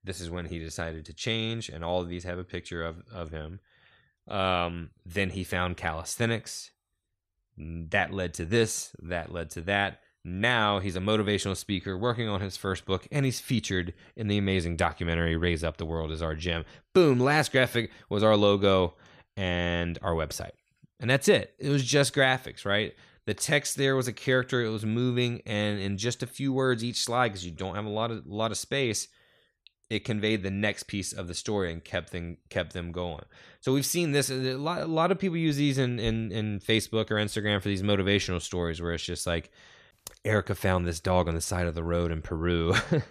This is when he decided to change. And all of these have a picture of of him. Um, then he found calisthenics. That led to this, that led to that. Now he's a motivational speaker working on his first book, and he's featured in the amazing documentary Raise Up the World is Our Gem. Boom, last graphic was our logo and our website. And that's it. It was just graphics, right? The text there was a character, it was moving, and in just a few words each slide, because you don't have a lot of a lot of space. It conveyed the next piece of the story and kept them, kept them going. So, we've seen this. A lot, a lot of people use these in, in, in Facebook or Instagram for these motivational stories where it's just like, Erica found this dog on the side of the road in Peru.